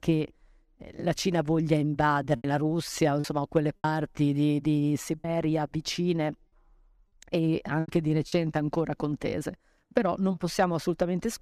che la Cina voglia invadere la Russia o quelle parti di, di Siberia vicine e anche di recente ancora contese. Però non possiamo assolutamente